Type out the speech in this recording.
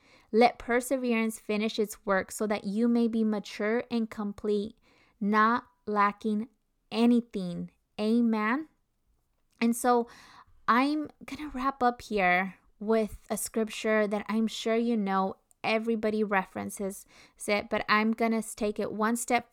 Let perseverance finish its work so that you may be mature and complete, not lacking anything. Amen. And so I'm going to wrap up here with a scripture that I'm sure you know everybody references it, but I'm going to take it one step